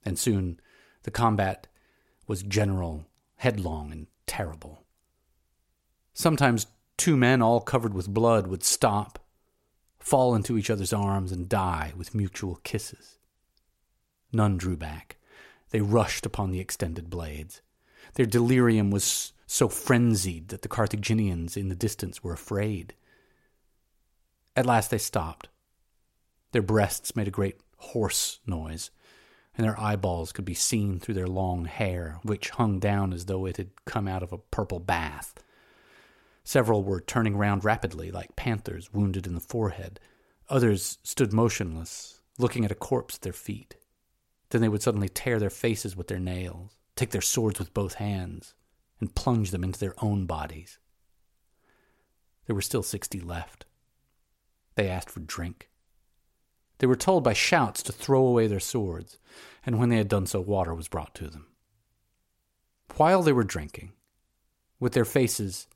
and soon the combat was general, headlong, and terrible. Sometimes two men, all covered with blood, would stop, fall into each other's arms, and die with mutual kisses. None drew back. They rushed upon the extended blades. Their delirium was so frenzied that the Carthaginians in the distance were afraid. At last they stopped. Their breasts made a great hoarse noise, and their eyeballs could be seen through their long hair, which hung down as though it had come out of a purple bath. Several were turning round rapidly, like panthers wounded in the forehead. Others stood motionless, looking at a corpse at their feet. Then they would suddenly tear their faces with their nails. Take their swords with both hands, and plunge them into their own bodies. There were still sixty left. They asked for drink. They were told by shouts to throw away their swords, and when they had done so, water was brought to them. While they were drinking, with their faces